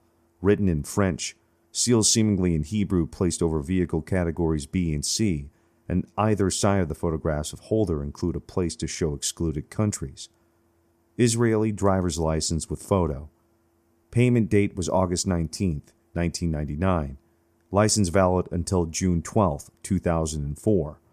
Written in French, seals seemingly in Hebrew placed over vehicle categories B and C, and either side of the photographs of Holder include a place to show excluded countries. Israeli driver's license with photo. Payment date was august nineteenth, nineteen ninety-nine. License valid until June 12, 2004.